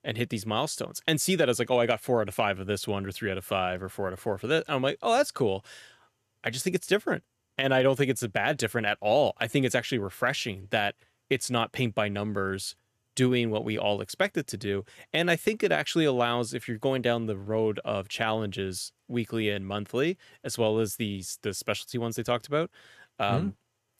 And hit these milestones and see that as like oh I got four out of five of this one or three out of five or four out of four for that I'm like oh that's cool I just think it's different and I don't think it's a bad different at all I think it's actually refreshing that it's not paint by numbers doing what we all expect it to do and I think it actually allows if you're going down the road of challenges weekly and monthly as well as these the specialty ones they talked about um, mm-hmm.